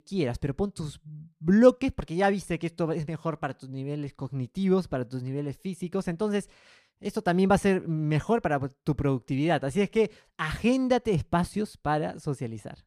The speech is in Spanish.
quieras, pero pon tus bloques porque ya viste que esto es mejor para tus niveles cognitivos, para tus niveles físicos, entonces... Esto también va a ser mejor para tu productividad. Así es que agéndate espacios para socializar.